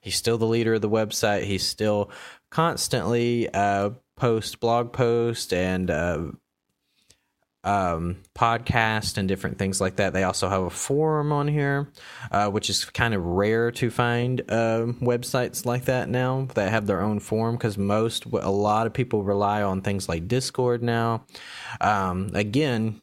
He's still the leader of the website. He's still constantly uh, post blog posts and uh, um, podcast and different things like that they also have a forum on here uh, which is kind of rare to find uh, websites like that now that have their own forum because most a lot of people rely on things like discord now um, again